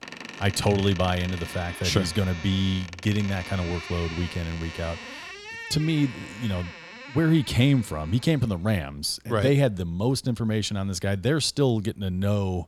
I totally buy into the fact that sure. he's going to be getting that kind of workload week in and week out. To me, you know. Where he came from, he came from the Rams. Right. They had the most information on this guy. They're still getting to know